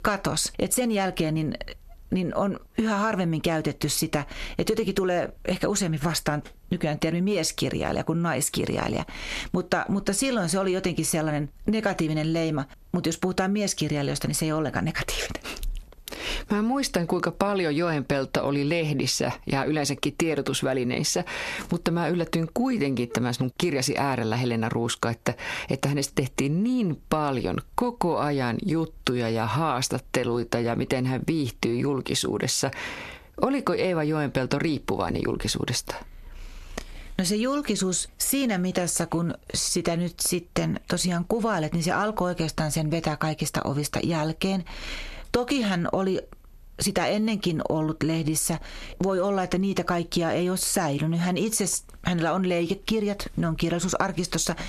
katosi. Että sen jälkeen niin, niin on yhä harvemmin käytetty sitä, että jotenkin tulee ehkä useammin vastaan nykyään termi mieskirjailija kuin naiskirjailija. Mutta, mutta silloin se oli jotenkin sellainen negatiivinen leima. Mutta jos puhutaan mieskirjailijoista, niin se ei ole ollenkaan negatiivinen. Mä muistan, kuinka paljon Joenpelto oli lehdissä ja yleensäkin tiedotusvälineissä, mutta mä yllätyin kuitenkin tämän sun kirjasi äärellä, Helena Ruuska, että, että, hänestä tehtiin niin paljon koko ajan juttuja ja haastatteluita ja miten hän viihtyy julkisuudessa. Oliko Eeva Joenpelto riippuvainen julkisuudesta? No se julkisuus siinä mitassa, kun sitä nyt sitten tosiaan kuvailet, niin se alkoi oikeastaan sen vetää kaikista ovista jälkeen. Toki hän oli sitä ennenkin ollut lehdissä. Voi olla, että niitä kaikkia ei ole säilynyt. Hän itse, hänellä on leikekirjat, ne on kirjallisuusarkistossa,